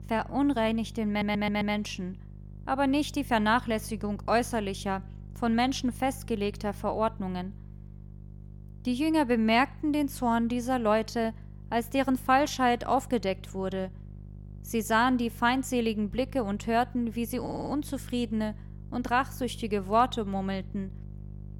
verunreinigt den Menschen, aber nicht die Vernachlässigung äußerlicher, von Menschen festgelegter Verordnungen. Die Jünger bemerkten den Zorn dieser Leute, als deren Falschheit aufgedeckt wurde, sie sahen die feindseligen Blicke und hörten, wie sie unzufriedene und rachsüchtige Worte murmelten,